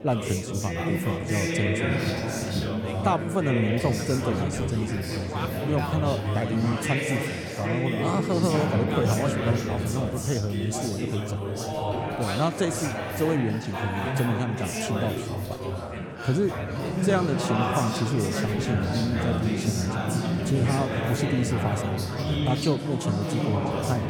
滥权执法的部分，比较睁一只眼闭一只眼。嗯大部分的民众真的也是睁一只眼闭一只眼，因为我看到歹灵穿制服，搞完问了啊，呵呵，我赶紧配好，我喜光，然后、啊、反正我就配合，没事，我就可以走了嘛。嗯、对，那这次这位远景可能也真的像你讲的踢到铁板，可是这样的情况，其实我相信，以你在第一线来讲啦，其实它不是第一次发生，那、嗯啊、就目前的制度来讲，它也